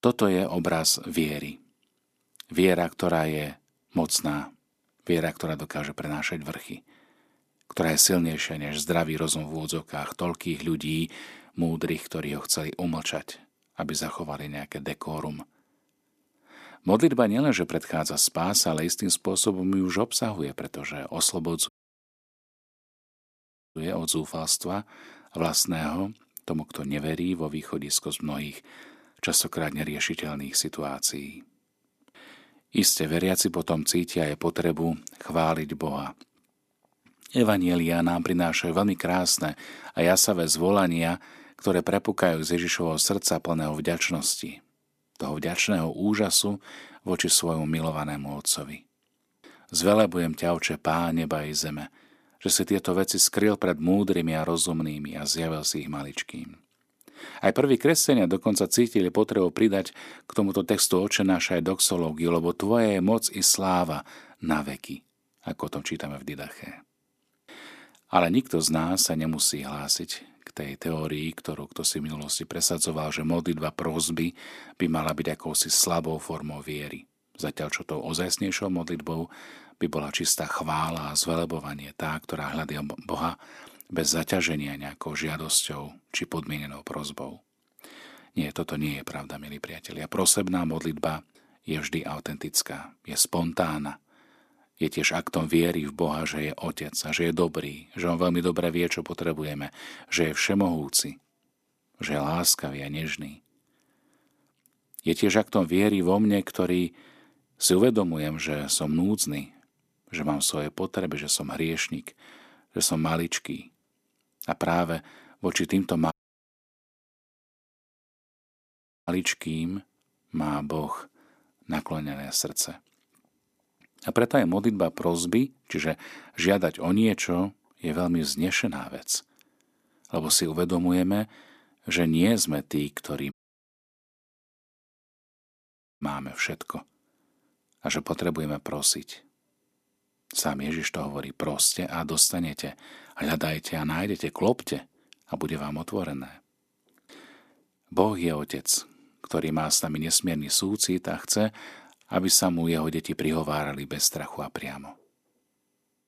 Toto je obraz viery. Viera, ktorá je mocná. Viera, ktorá dokáže prenášať vrchy. Ktorá je silnejšia než zdravý rozum v údzokách toľkých ľudí, múdrych, ktorí ho chceli umlčať, aby zachovali nejaké dekórum. Modlitba nielenže predchádza spás, ale istým spôsobom ju už obsahuje, pretože oslobodzuje od zúfalstva vlastného tomu, kto neverí vo východisko z mnohých časokrátne riešiteľných situácií. Isté veriaci potom cítia aj potrebu chváliť Boha. Evanielia nám prinášajú veľmi krásne a jasavé zvolania, ktoré prepukajú z Ježišovho srdca plného vďačnosti, toho vďačného úžasu voči svojmu milovanému Otcovi. Zvelebujem ťa, oče Pán neba i zeme, že si tieto veci skryl pred múdrymi a rozumnými a zjavil si ich maličkým. Aj prví kresenia dokonca cítili potrebu pridať k tomuto textu očenášaj aj doxológiu, lebo tvoje je moc i sláva na veky, ako to čítame v Didache. Ale nikto z nás sa nemusí hlásiť k tej teórii, ktorú kto si v minulosti presadzoval, že modlitba prozby by mala byť akousi slabou formou viery. Zatiaľ, čo tou ozajstnejšou modlitbou by bola čistá chvála a zvelebovanie, tá, ktorá hľadia Boha bez zaťaženia nejakou žiadosťou či podmienenou prozbou. Nie, toto nie je pravda, milí priatelia. Prosebná modlitba je vždy autentická, je spontána. Je tiež aktom viery v Boha, že je Otec a že je dobrý, že On veľmi dobre vie, čo potrebujeme, že je všemohúci, že je láskavý a nežný. Je tiež aktom viery vo mne, ktorý si uvedomujem, že som núdzny, že mám svoje potreby, že som hriešnik, že som maličký, a práve voči týmto maličkým má Boh naklonené srdce. A preto je modlitba prosby, čiže žiadať o niečo, je veľmi znešená vec. Lebo si uvedomujeme, že nie sme tí, ktorí máme všetko. A že potrebujeme prosiť. Sám Ježiš to hovorí, proste a dostanete. Hľadajte a, a nájdete, klopte a bude vám otvorené. Boh je Otec, ktorý má s nami nesmierny súcit a chce, aby sa mu jeho deti prihovárali bez strachu a priamo.